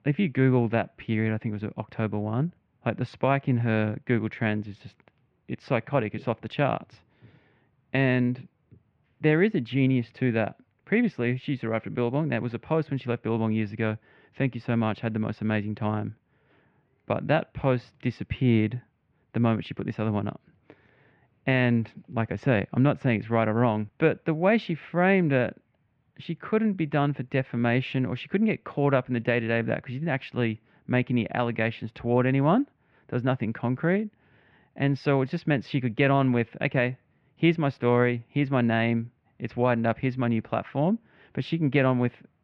if you google that period i think it was october 1 like the spike in her google trends is just it's psychotic it's yeah. off the charts and there is a genius to that previously she used to write from billabong that was a post when she left billabong years ago thank you so much had the most amazing time but that post disappeared the moment she put this other one up and like i say i'm not saying it's right or wrong but the way she framed it she couldn't be done for defamation or she couldn't get caught up in the day to day of that because she didn't actually make any allegations toward anyone. There was nothing concrete. And so it just meant she could get on with okay, here's my story, here's my name, it's widened up, here's my new platform. But she can get on with